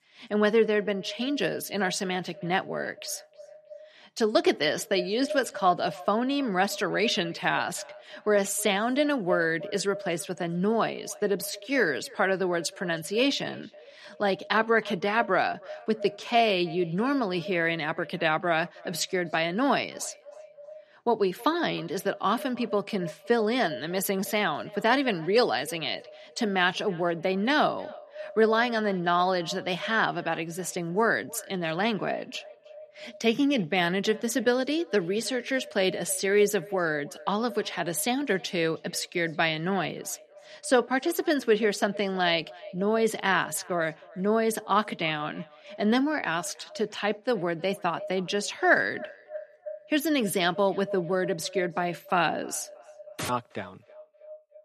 and whether there had been changes in our semantic networks. To look at this, they used what's called a phoneme restoration task, where a sound in a word is replaced with a noise that obscures part of the word's pronunciation, like abracadabra with the K you'd normally hear in abracadabra obscured by a noise. What we find is that often people can fill in the missing sound without even realizing it to match a word they know, relying on the knowledge that they have about existing words in their language. Taking advantage of this ability, the researchers played a series of words, all of which had a sound or two obscured by a noise. So participants would hear something like noise ask or noise ock down, and then were asked to type the word they thought they'd just heard. Here's an example with the word obscured by fuzz. Knockdown.